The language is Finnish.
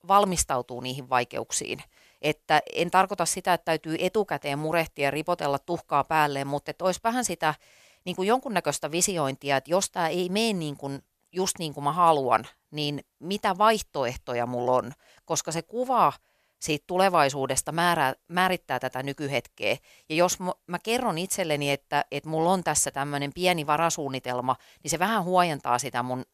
valmistautuu niihin vaikeuksiin. Että en tarkoita sitä, että täytyy etukäteen murehtia ja ripotella tuhkaa päälle, mutta että olisi vähän sitä niin kuin jonkunnäköistä visiointia, että jos tämä ei mene niin kuin, just niin kuin mä haluan, niin mitä vaihtoehtoja mulla on, koska se kuva siitä tulevaisuudesta määrä, määrittää tätä nykyhetkeä. Ja jos m- mä kerron itselleni, että et mulla on tässä tämmöinen pieni varasuunnitelma, niin se vähän huojentaa sitä mun